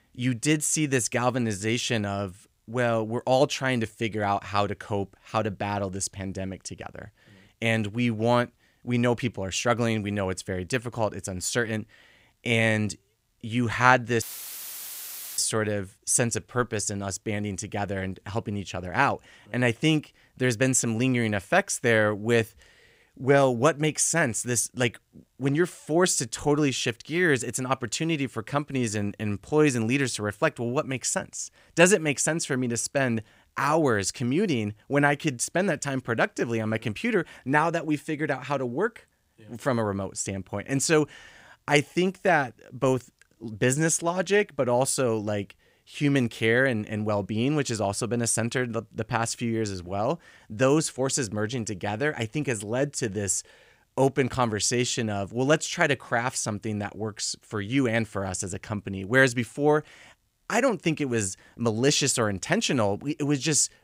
you did see this galvanization of well we're all trying to figure out how to cope how to battle this pandemic together mm-hmm. and we want we know people are struggling we know it's very difficult it's uncertain and you had this sort of sense of purpose in us banding together and helping each other out and i think there's been some lingering effects there with well what makes sense this like when you're forced to totally shift gears it's an opportunity for companies and employees and leaders to reflect well what makes sense does it make sense for me to spend hours commuting when i could spend that time productively on my computer now that we've figured out how to work yeah. from a remote standpoint and so i think that both business logic but also like Human care and, and well being, which has also been a center the, the past few years as well, those forces merging together, I think, has led to this open conversation of, well, let's try to craft something that works for you and for us as a company. Whereas before, I don't think it was malicious or intentional. We, it was just